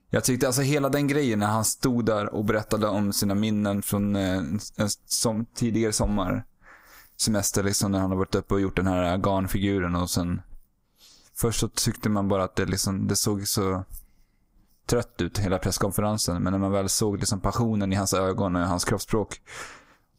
Jag tyckte alltså hela den grejen när han stod där och berättade om sina minnen från en som tidigare sommar. Semester liksom, när han har varit uppe och gjort den här GAN-figuren och sen... Först så tyckte man bara att det, liksom, det såg så trött ut hela presskonferensen. Men när man väl såg liksom passionen i hans ögon och hans kroppsspråk